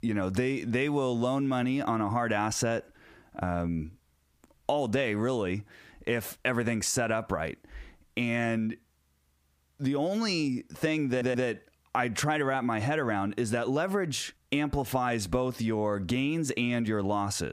You know they they will loan money on a hard asset um, all day, really, if everything's set up right. And the only thing that I try to wrap my head around is that leverage amplifies both your gains and your